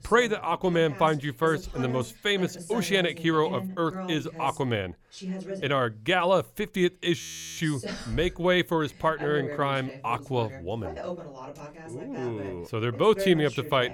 pray that aquaman finds you first and the most famous oceanic hero of earth is aquaman in our gala 50th issue make way for his partner in crime aqua woman Ooh. so they're both teaming up to